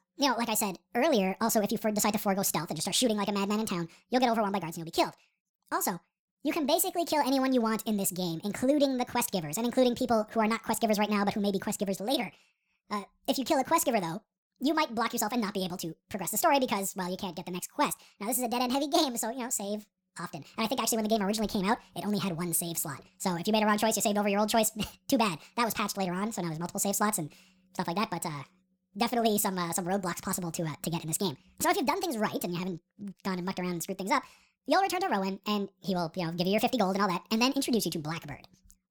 you know, like I said. Earlier, also, if you for decide to forego stealth and just start shooting like a madman in town, you'll get overwhelmed by guards and you'll be killed. Also, you can basically kill anyone you want in this game, including the quest givers and including people who are not quest givers right now but who may be quest givers later. Uh, if you kill a quest giver, though, you might block yourself and not be able to progress the story because, well, you can't get the next quest. Now, this is a dead end heavy game, so you know, save often. And I think actually when the game originally came out, it only had one save slot. So if you made a wrong choice, you saved over your old choice too bad. That was patched later on, so now there's multiple save slots and stuff like that, but uh definitely some uh some roadblocks possible to uh to get in this game. So if you've done things right and you haven't gone and mucked around and screwed things up, you'll return to Rowan and he will, you know, give you your 50 gold and all that and then introduce you to Blackbird.